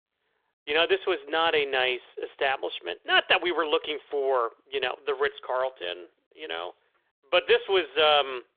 you know this was not a nice establishment not that we were looking for you know the ritz-carlton you know but this was um